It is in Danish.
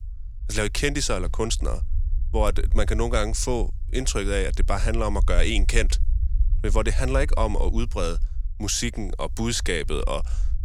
Altså laver i kendte sig eller kunstnere. Hvor man kan nogle gange få indtrykket af, at det bare handler om at gøre en kendt. Men hvor det handler ikke om at udbrede musikken og budskabet og